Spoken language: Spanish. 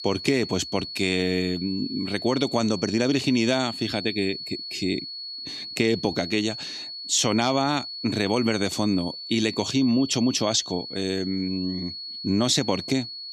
¿Por qué? Pues porque recuerdo cuando perdí la virginidad, fíjate qué que, que, que época aquella, sonaba Revolver de fondo y le cogí mucho, mucho asco. Eh, no sé por qué.